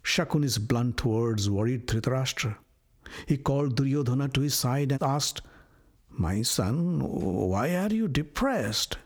Shakuni's blunt words worried Dhritarashtra. He called Duryodhana to his side and asked, My son, why are you depressed?